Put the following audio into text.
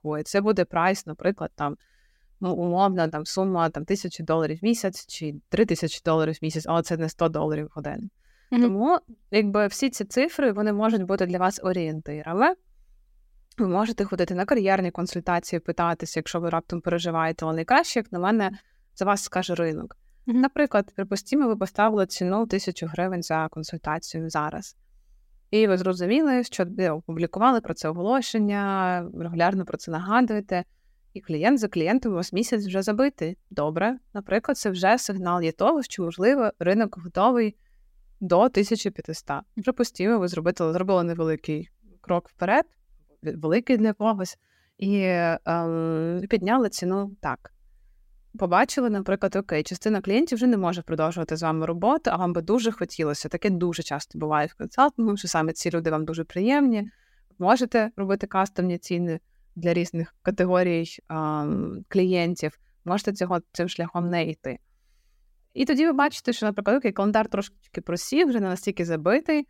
Це буде прайс, наприклад, там ну, умовна там, сума тисячі там, доларів в місяць чи три тисячі доларів в місяць, але це не 100 доларів в годин. Mm-hmm. Тому, якби всі ці цифри вони можуть бути для вас орієнтирами. Ви можете ходити на кар'єрні консультації, питатися, якщо ви раптом переживаєте, вони краще, як на мене, за вас скаже ринок. Mm-hmm. Наприклад, припустимо, ви поставили ціну тисячу гривень за консультацію зараз. І ви зрозуміли, що ви опублікували про це оголошення, регулярно про це нагадуєте, і клієнт за клієнтом у вас місяць вже забитий. Добре, наприклад, це вже сигнал є того, що можливо ринок готовий до 1500. Вже постійно ви зробили, зробили невеликий крок вперед, великий для когось, і е, е, підняли ціну так. Побачили, наприклад, окей, частина клієнтів вже не може продовжувати з вами роботу, а вам би дуже хотілося. Таке дуже часто буває в консалтингу, що саме ці люди вам дуже приємні. Можете робити кастомні ціни для різних категорій а, клієнтів, можете цього, цим шляхом не йти. І тоді ви бачите, що, наприклад, окей, календар трошки просів, вже не настільки забитий,